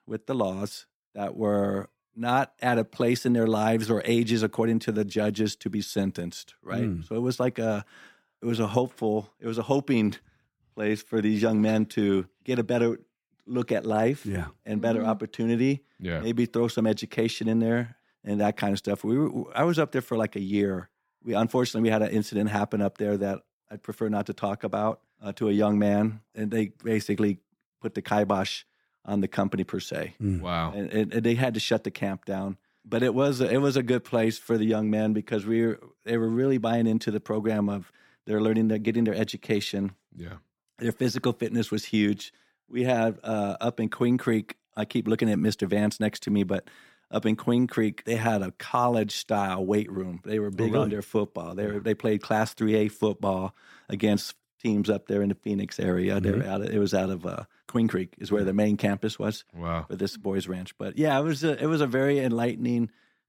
with the laws that were not at a place in their lives or ages according to the judges to be sentenced right mm. so it was like a it was a hopeful it was a hoping place for these young men to get a better look at life yeah. and better mm-hmm. opportunity yeah. maybe throw some education in there and that kind of stuff we were, i was up there for like a year we unfortunately we had an incident happen up there that I'd prefer not to talk about uh, to a young man, and they basically put the kibosh on the company per se. Mm. Wow! And, and, and they had to shut the camp down, but it was a, it was a good place for the young men because we were, they were really buying into the program of they're learning they're getting their education. Yeah, their physical fitness was huge. We had uh, up in Queen Creek. I keep looking at Mister Vance next to me, but. Up in Queen Creek, they had a college-style weight room. They were big oh, really? on their football. They, were, yeah. they played class 3A football against teams up there in the Phoenix area. Mm-hmm. They were out of, it was out of uh, Queen Creek, is where the main campus was. Wow, with this boys' ranch. but yeah, it was a, it was a very enlightening.